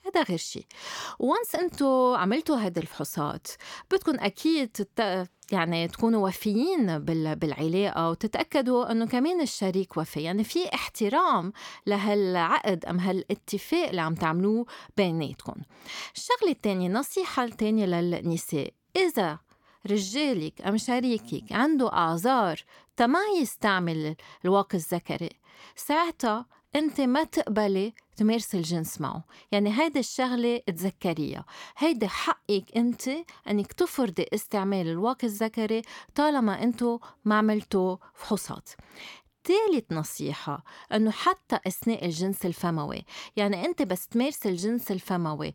غير شيء وانس انتم عملتوا هذه الفحوصات بدكم اكيد تت... يعني تكونوا وفيين بال... بالعلاقه وتتاكدوا انه كمان الشريك وفي يعني في احترام لهالعقد ام هالاتفاق اللي عم تعملوه بيناتكم الشغله الثانيه نصيحه الثانية للنساء اذا رجالك أم شريكك عنده أعذار تما يستعمل الواقي الذكري ساعتها أنت ما تقبلي تمارس الجنس معه يعني هيدا الشغلة تذكريها هيدا حقك أنت أنك تفرضي استعمال الواقي الذكري طالما أنتو ما عملتو فحوصات ثالث نصيحة أنه حتى أثناء الجنس الفموي يعني أنت بس تمارس الجنس الفموي